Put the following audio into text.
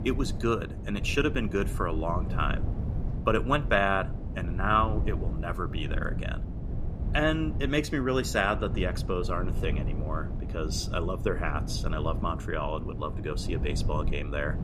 It was good, and it should have been good for a long time. But it went bad, and now it will never be there again. And it makes me really sad that the Expos aren't a thing anymore because I love their hats, and I love Montreal, and would love to go see a baseball game there.